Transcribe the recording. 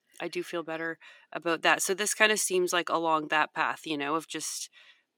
I do feel better about that. So this kind of seems like along that path, you know, of just